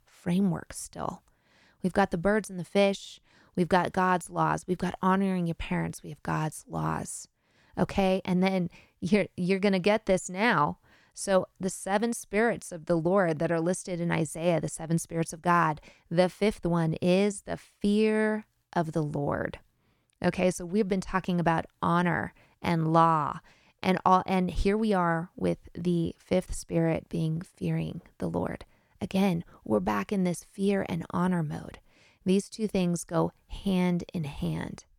framework still. We've got the birds and the fish, we've got God's laws, we've got honoring your parents, we have God's laws okay and then you're, you're going to get this now so the seven spirits of the lord that are listed in isaiah the seven spirits of god the fifth one is the fear of the lord okay so we've been talking about honor and law and all and here we are with the fifth spirit being fearing the lord again we're back in this fear and honor mode these two things go hand in hand